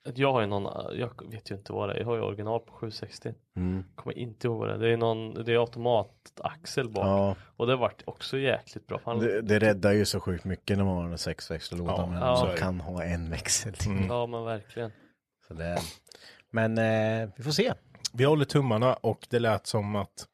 Jag har ju någon, jag vet ju inte vad det är, jag har ju original på 760. Mm. Kommer inte ihåg vad det är, det är, någon, det är automataxel bak. Ja. Och det har varit också jäkligt bra. För det, det räddar ju så sjukt mycket när man har en 660-låda. Ja. Men så ja, kan ja. ha en växel mm. Ja men verkligen. Sådär. Men eh, vi får se. Vi håller tummarna och det lät som att